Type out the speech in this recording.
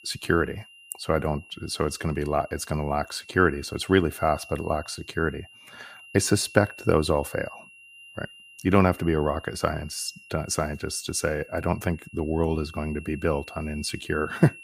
security so i don't so it's going to be it's going to lack security so it's really fast but it lacks security i suspect those all fail you don't have to be a rocket science t- scientist to say I don't think the world is going to be built on insecure